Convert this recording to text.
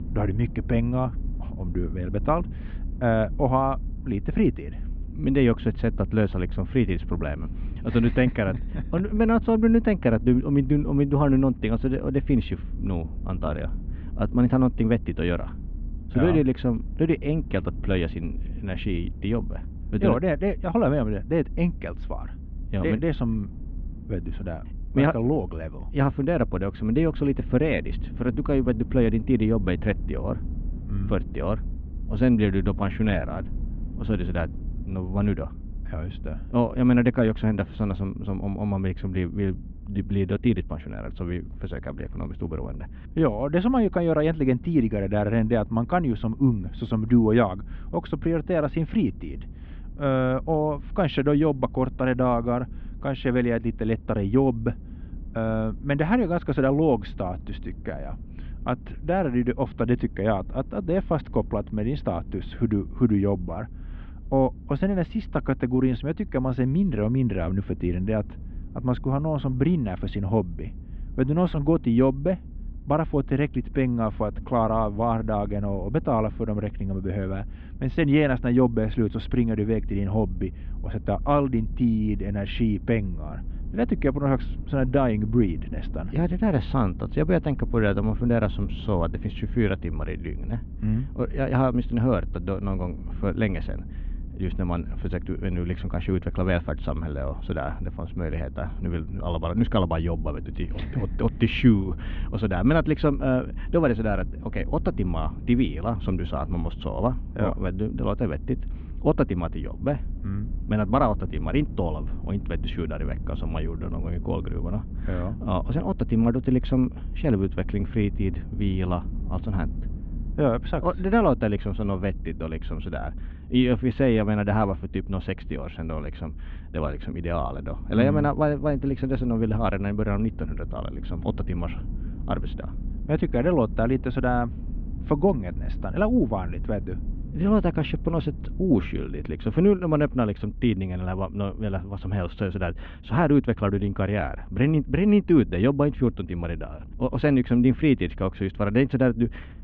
Då har du mycket pengar om du är välbetald uh, och ha lite fritid. Men det är ju också ett sätt att lösa liksom fritidsproblemen. Att om du tänker att, om, men alltså om du tänker att du, om du, om du har nu någonting, alltså det, och det finns ju nog antar jag, att man inte har någonting vettigt att göra. så ja. då, är det liksom, då är det enkelt att plöja sin energi till jobbet. Jo, det, det, jag håller med om det. Det är ett enkelt svar. Ja, det, men, är det som, vet ganska låg level. Jag har funderat på det också, men det är också lite förädligt För att du kan ju du plöja din tid i jobbet i 30 år. 40 år och sen blir du då pensionerad och så är det sådär att vad nu då? Ja just det. Och jag menar det kan ju också hända för sådana som, som om, om man liksom blir, vill bli då tidigt pensionerad så vi försöker bli ekonomiskt oberoende. Ja, och det som man ju kan göra egentligen tidigare där är det att man kan ju som ung så som du och jag också prioritera sin fritid uh, och kanske då jobba kortare dagar, kanske välja ett lite lättare jobb. Men det här är ju ganska så där låg status, tycker jag. Att där är det ofta, det tycker jag, att det är fastkopplat med din status, hur du, hur du jobbar. Och, och sen den sista kategorin som jag tycker man ser mindre och mindre av nu för tiden, det är att, att man ska ha någon som brinner för sin hobby. Vet du, Någon som går till jobbet, bara få tillräckligt pengar för att klara av vardagen och betala för de räkningar man behöver. Men sen genast när jobbet är slut så springer du iväg till din hobby och sätter all din tid, energi, pengar. Det där tycker jag är på någon sorts, sån slags dying breed nästan. – Ja, det där är sant. Jag börjar tänka på det att om man funderar som så att det finns 24 timmar i dygnet. Mm. Och jag har åtminstone hört det någon gång för länge sedan. Just när man försökte nu liksom, kanske utveckla välfärdssamhället och så där. Det fanns möjligheter. Nu, vill alla bara, nu ska alla bara jobba vet du, till 87. Och så där. Men att liksom... Då var det så där att, okay, åtta timmar till vila, som du sa att man måste sova. Ja. Och, det låter vettigt. Åtta timmar till jobbet. Mm. Men att bara åtta timmar, inte tolv och inte 27 dagar i veckan som man gjorde någon gång i kolgruvorna. Ja. Och sen åtta timmar då till liksom självutveckling, fritid, vila. Allt sånt hänt. Ja, exakt. Och det där låter liksom som vettigt då. Liksom sådär. I och för sig, jag menar, det här var för typ 60 år sedan då. Liksom, det var liksom idealet då. Eller mm. jag menar, var, var inte liksom det som de ville ha redan i början av 1900-talet? Liksom, åtta timmars arbetsdag. Men jag tycker det låter lite sådär förgånget nästan. Eller ovanligt, vet du? Det låter kanske på något sätt oskyldigt. Liksom. För nu när man öppnar liksom, tidningen eller vad, eller vad som helst så är sådär. Så här utvecklar du din karriär. Bränn inte ut det. Jobba inte 14 timmar i och, och sen liksom, din fritid ska också just vara... Det är inte sådär att du...